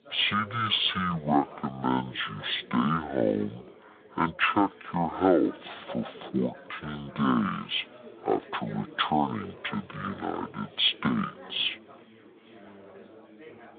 CDC recommends you stay home and check your health for 14 days after returning to the United States.